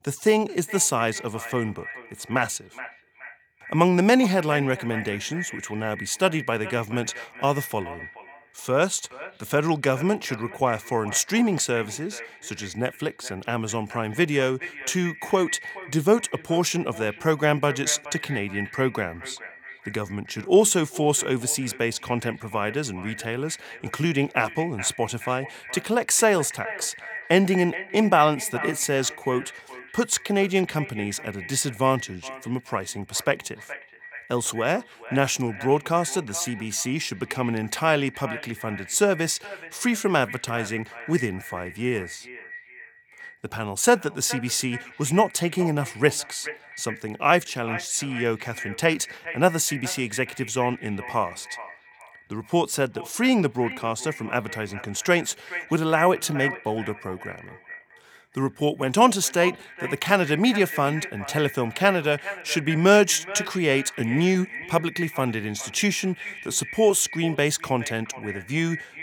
the thing is the size of a phone book. It's massive. Among the many headline recommendations which will now be studied by the government are the following First, the federal government should require foreign streaming services, such as Netflix and Amazon Prime Video, to quote, devote a portion of their programme budgets to Canadian programmes. The government should also force overseas-based content providers and retailers, including Apple and Spotify, to collect sales tax, ending an imbalance that it says, quote, puts Canadian companies at a disadvantage from a pricing perspective. Elsewhere, national broadcaster the CBC should become an entirely publicly funded service free from advertising within 5 years. The panel said that the CBC was not taking enough risks. Something I've challenged CEO Catherine Tate and other CBC executives on in the past. The report said that freeing the broadcaster from advertising constraints would allow it to make bolder programming. The report went on to state that the Canada Media Fund and Telefilm Canada should be merged to create a new publicly funded institution that supports screen based content with a view